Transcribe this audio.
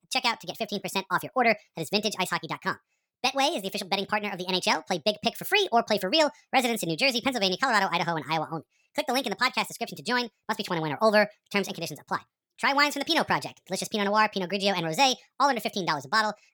at checkout to get 15% off your order. That is vintageicehockey.com. Betway is the official betting partner of the NHL. Play big pick for free or play for real. Residents in New Jersey, Pennsylvania, Colorado, Idaho, and Iowa only. Click the link in the podcast description to join. Must be 21 or over. Terms and conditions apply. Try wines from the Pinot Project. Delicious Pinot Noir, Pinot Grigio, and Rosé, all under $15 a bottle,